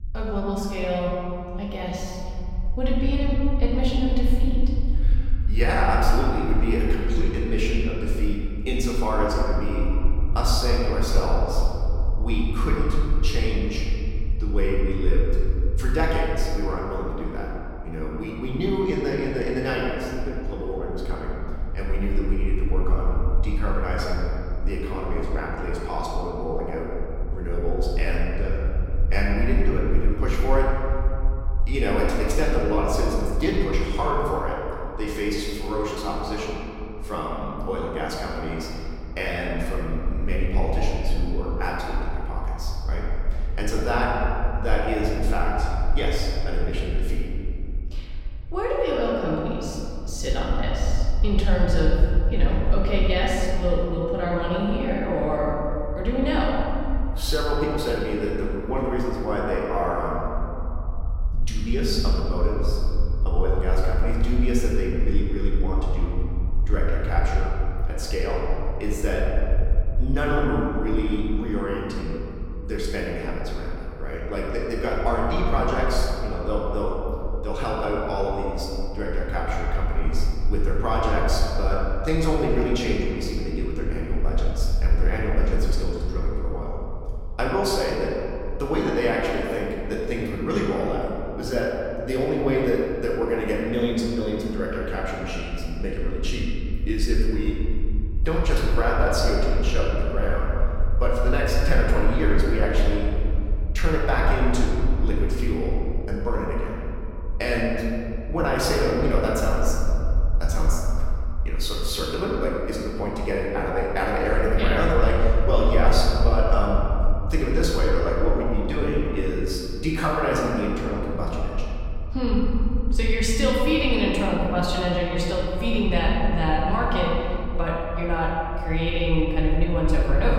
a global scale i guess would it be an admission of defeat yeah absolutely it would be a complete admission of defeat insofar as it would be us saying to ourselves we couldn't change the way we lived for decades we were unwilling to do that you know we, we knew in the in the in the 90s that global warming was coming and we knew that we needed to work on decarbonizing the economy as rapidly as possible and rolling out renewables and uh, and we didn't do it we didn't push for it you know and to the extent that a lot of citizens did push hard for it they faced ferocious opposition from oil and gas companies, and from many politicians who were absolutely in their pockets, right? And so that—that that is, in fact, yes, an admission of defeat. Where do the oil companies sit on this, in terms of you know, mm-hmm. okay, yes, we'll we'll put our money here, or or do we know? Several people said to me that the, one of the reasons why they are um, dubious of the motives of oil and gas companies, dubious that they really, really want to do. Direct air capture at scale is that none of them are really reorienting their spending habits around it, right? Like they've got R&D projects, you know, they'll they'll they'll help out all of these direct air capture companies with their projects. But things only really change when you see what they do with their annual budgets. And with their annual budgets, they're still just drilling for oil. I will say that the way that they actually think that things would really roll out was that the only way that that we're going to get millions and millions of direct air capture machines and make it really cheap is if we don't just grab that CO2 and shove it in the ground but for the next 10 or 20 years we actually turn it back into liquid fuel and burn it again. And when I say to them, you know, that sounds that sounds you know sort of circular like isn't the point to get it out of the out of the air and in the yeah. ground they're like, well, yes, but um think of it this way. They're like what we'd be doing is decarbonizing the internal combustion engine. Hmm. So you're still feeding an internal combustion engine. You're still feeding that that market, but you're not creating kind of new ones over and